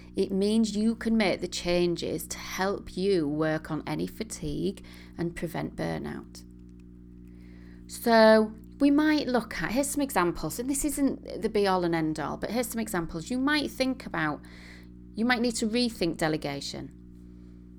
it means you can make the changes to help you work on any fatigue and prevent burnout. So, we might look at here's some examples, and this isn't the be all and end all, but here's some examples. You might think about, you might need to rethink delegation.